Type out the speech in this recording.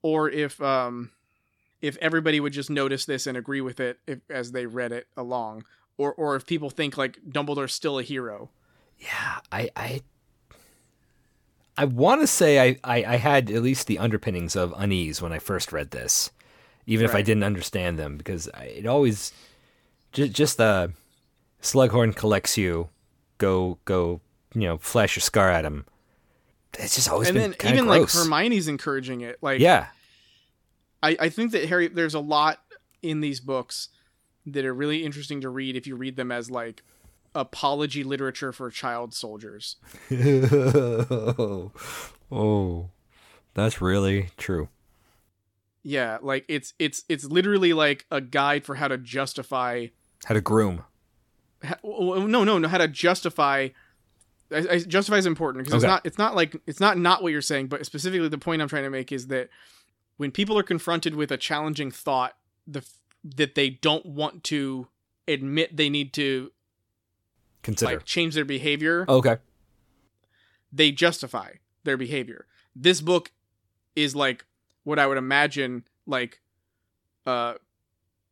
or if um. If everybody would just notice this and agree with it if, as they read it along, or or if people think like Dumbledore's still a hero, yeah, I I I want to say I, I I had at least the underpinnings of unease when I first read this, even right. if I didn't understand them because it always just just the Slughorn collects you, go go you know flash your scar at him. It's just always and been then kind even of gross. like Hermione's encouraging it, like yeah. I, I think that Harry there's a lot in these books that are really interesting to read if you read them as like apology literature for child soldiers. oh. That's really true. Yeah, like it's it's it's literally like a guide for how to justify how to groom. How, no, no, no, how to justify I justify is important because okay. it's not it's not like it's not not what you're saying, but specifically the point I'm trying to make is that when people are confronted with a challenging thought, the, that they don't want to admit, they need to consider like, change their behavior. Okay, they justify their behavior. This book is like what I would imagine, like, uh,